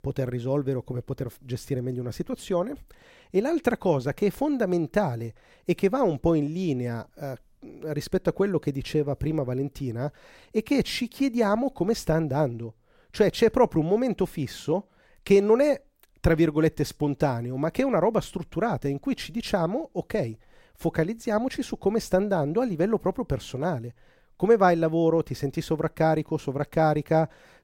poter risolvere o come poter f- gestire meglio una situazione. E l'altra cosa che è fondamentale e che va un po' in linea eh, rispetto a quello che diceva prima Valentina, è che ci chiediamo come sta andando. Cioè, c'è proprio un momento fisso che non è, tra virgolette, spontaneo, ma che è una roba strutturata in cui ci diciamo: Ok, focalizziamoci su come sta andando a livello proprio personale. Come va il lavoro? Ti senti sovraccarico, sovraccarica,